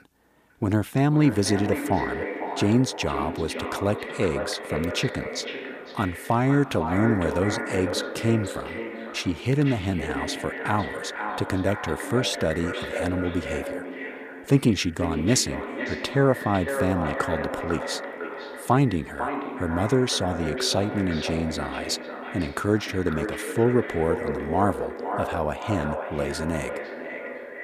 When her family visited a farm, Jane's job was to collect eggs from the chickens. On fire to learn where those eggs came from, she hid in the hen house for hours to conduct her first study of animal behavior. Thinking she'd gone missing, her terrified family called the police. Finding her, her mother saw the excitement in Jane's eyes. And encouraged her to make a full report on the marvel of how a hen lays an egg.